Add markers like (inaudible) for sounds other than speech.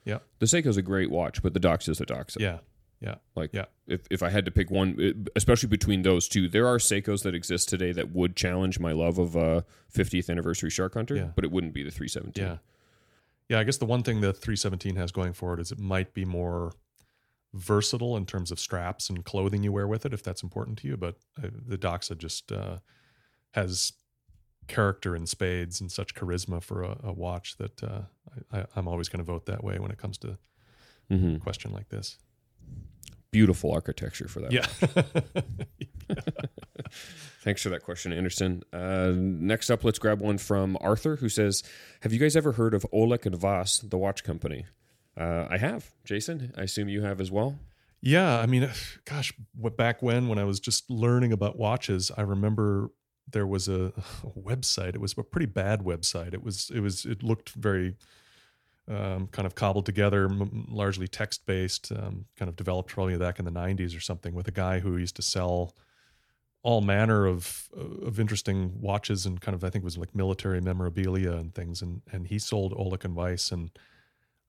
yeah. The Seiko's a great watch, but the Doxa is a Doxa. Yeah. Yeah, like yeah. if if I had to pick one especially between those two, there are Seiko's that exist today that would challenge my love of a uh, 50th anniversary shark hunter, yeah. but it wouldn't be the 317. Yeah. Yeah, I guess the one thing the 317 has going for it is it might be more versatile in terms of straps and clothing you wear with it if that's important to you, but uh, the Doxa just uh, has character and spades and such charisma for a, a watch that uh, I I'm always going to vote that way when it comes to mm-hmm. a question like this beautiful architecture for that yeah (laughs) thanks for that question anderson uh, next up let's grab one from arthur who says have you guys ever heard of oleg and voss the watch company uh, i have jason i assume you have as well yeah i mean gosh back when when i was just learning about watches i remember there was a website it was a pretty bad website it was it was it looked very um, kind of cobbled together, m- largely text-based, um, kind of developed probably back in the nineties or something with a guy who used to sell all manner of, of interesting watches and kind of, I think it was like military memorabilia and things. And and he sold Olick and Weiss. And